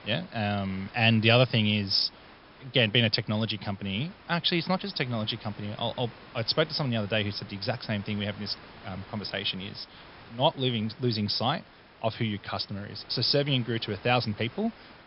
yeah um, and the other thing is again being a technology company actually it's not just a technology company i spoke to someone the other day who said the exact same thing we have in this um, conversation is not living, losing sight of who your customer is so serving grew to a thousand people